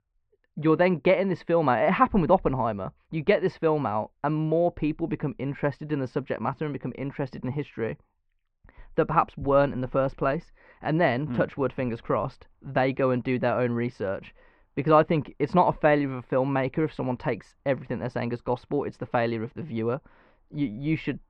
you're then getting this film out. It happened with Oppenheimer. You get this film out and more people become interested in the subject matter and become interested in history. That perhaps weren't in the first place, and then, mm. touch wood, fingers crossed, they go and do their own research, because I think it's not a failure of a filmmaker if someone takes everything they're saying as gospel. It's the failure of the viewer. You you should